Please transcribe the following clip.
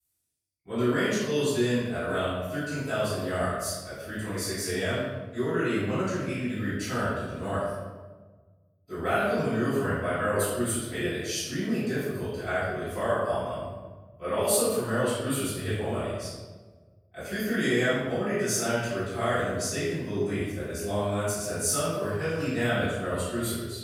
When the range closed in at around thirteen thousand yards at 3:26 a.m., he ordered a 180-degree turn to the north. The radical maneuvering by Merrill's cruisers made it extremely difficult to accurately fire upon them. But also for Merrill's cruisers to hit Omari's at 3:30 a.m. Omari decided to retire in the mistaken belief that his long lances had sunk or heavily damaged Merrill's cruisers.